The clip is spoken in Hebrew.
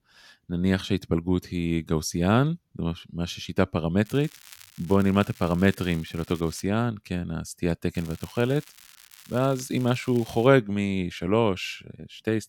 נניח שההתפלגות היא גאוסיאן, זאת אומרת מה ששיטה פרמטרית, בואו נלמד את הפרמטרים של אותו גאוסיאן, כן, הסטיית תקן והתוחלת, ואז אם משהו חורג משלוש, שתי